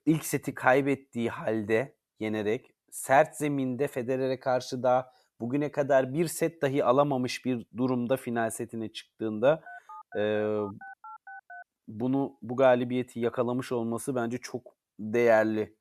ilk seti kaybettiği halde yenerek sert zeminde Federer'e karşı da Bugüne kadar bir set dahi alamamış bir durumda final setine çıktığında e, bunu bu galibiyeti yakalamış olması bence çok değerli